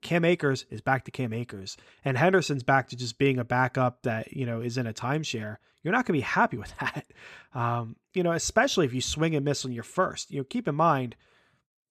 Cam Akers is back to Cam Akers and Henderson's back to just being a backup that you know is in a timeshare, you're not going to be happy with that. Um, you know, especially if you swing and miss on your first. You know, keep in mind